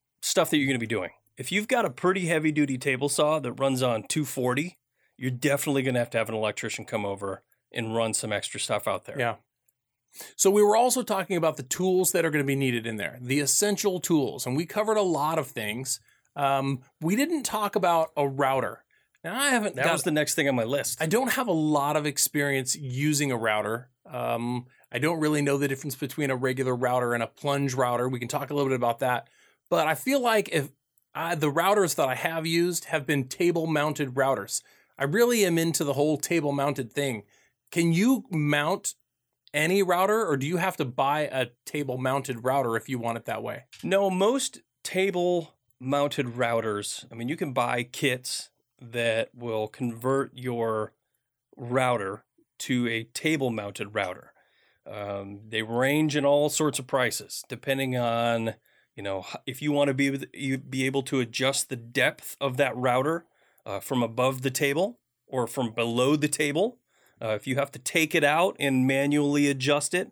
stuff that you're going to be doing if you've got a pretty heavy duty table saw that runs on 240 you're definitely going to have to have an electrician come over and run some extra stuff out there. Yeah. So we were also talking about the tools that are going to be needed in there, the essential tools, and we covered a lot of things. Um, we didn't talk about a router. Now I haven't. That got, was the next thing on my list. I don't have a lot of experience using a router. Um, I don't really know the difference between a regular router and a plunge router. We can talk a little bit about that. But I feel like if I, the routers that I have used have been table-mounted routers. I really am into the whole table mounted thing. Can you mount any router or do you have to buy a table mounted router if you want it that way? No, most table mounted routers, I mean, you can buy kits that will convert your router to a table mounted router. Um, they range in all sorts of prices, depending on, you know if you want to be you be able to adjust the depth of that router, uh, from above the table or from below the table. Uh, if you have to take it out and manually adjust it